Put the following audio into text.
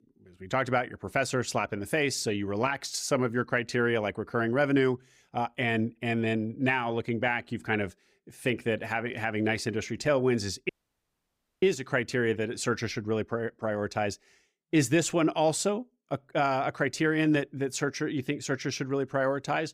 as we talked about, your professor slap in the face, so you relaxed some of your criteria, like recurring revenue, uh, and and then now looking back, you've kind of think that having having nice industry tailwinds is, is a criteria that a searcher should really pr- prioritize. Is this one also a, uh, a criterion that, that searcher you think searchers should really prioritize?